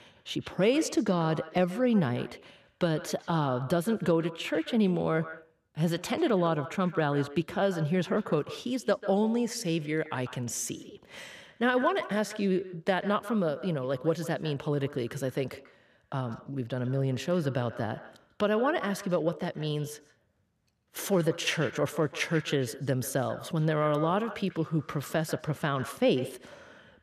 she prays to God every night, but uh, doesn't go to church anymore. Has attended a lot of Trump rallies because, and here's her quote: "He's the only savior I can see." Now, I want to ask you that, not from a you know, like what does that mean politically? Because I think. Um, we've done a million shows about that but i want to ask you about what that means for the church or for churches themselves when there are a lot of people who profess a profound faith